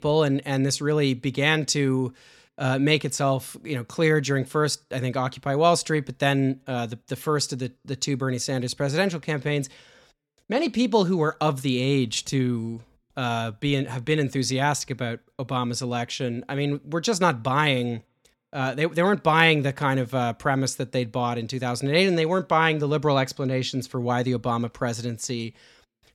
and, and this really began to. Uh, make itself, you know, clear during first. I think Occupy Wall Street, but then uh, the the first of the, the two Bernie Sanders presidential campaigns. Many people who were of the age to uh, be and have been enthusiastic about Obama's election. I mean, we're just not buying. Uh, they they weren't buying the kind of uh, premise that they'd bought in 2008, and they weren't buying the liberal explanations for why the Obama presidency